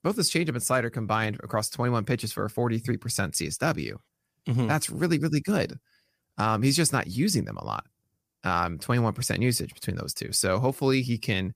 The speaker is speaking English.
both his changeup and slider combined across 21 pitches for a 43% CSW. Mm-hmm. That's really, really good. Um, he's just not using them a lot. Um, 21% usage between those two. So hopefully he can.